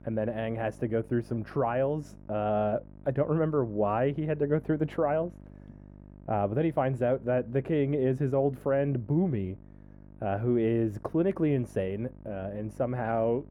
And then Aang has to go through some trials. uh, I don't remember why he had to go through the trials. Uh, but then he finds out that the king is his old friend, Boomy, uh, who is clinically insane uh, and somehow